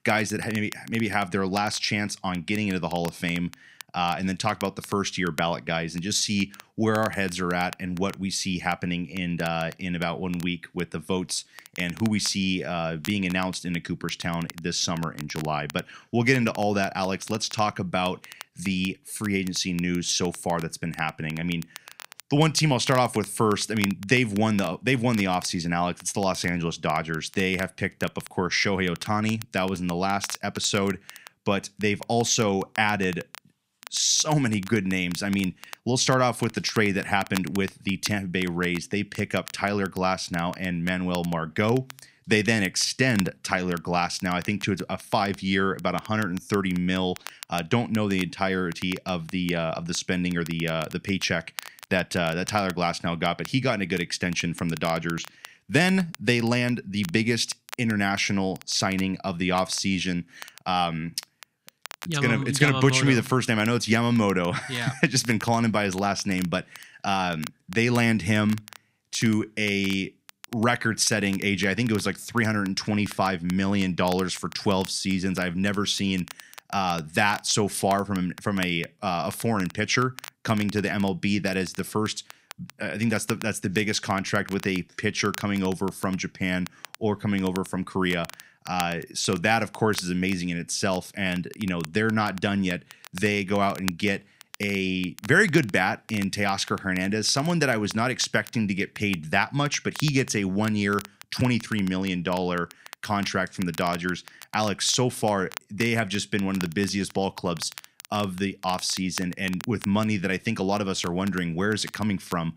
guys that maybe have their last chance on getting into the hall of fame uh, and then talk about the first year ballot guys and just see where our heads are at and what we see happening in uh, in about one week with the votes and who we see uh, being announced into Cooperstown this summer in July. But we'll get into all that, Alex. Let's talk about the free agency news so far that's been happening. I mean, the one team I'll start off with first, I mean, they've won the they've won the offseason, Alex. It's the Los Angeles Dodgers. They have picked up, of course, Shohei Otani. That was in the last episode, but they've also added so many good names. I mean, we'll start off with the trade that happened with the Tampa Bay Rays. They pick up Tyler Glass now and Manuel Margot. They then extend Tyler Glass now, I think, to a five year, about 130 mil. Uh, don't know the entirety of the uh, of the spending or the uh, the paycheck that uh, that Tyler Glass now got, but he got in a good extension from the Dodgers. Then they land the biggest international signing of the offseason, Um it's Yamam- going it's going to butcher me the first name I know it's Yamamoto. Yeah. I just been calling him by his last name but um they land him to a record setting A.J. I think it was like 325 million dollars for 12 seasons. I've never seen uh that so far from from a uh, a foreign pitcher coming to the MLB that is the first I think that's the that's the biggest contract with a pitcher coming over from Japan or coming over from Korea. Uh, so, that of course is amazing in itself. And, you know, they're not done yet. They go out and get a very good bat in Teoscar Hernandez, someone that I was not expecting to get paid that much, but he gets a one year, $23 million contract from the Dodgers. Alex, so far, they have just been one of the busiest ball clubs of the offseason and with money that I think a lot of us are wondering where is it coming from.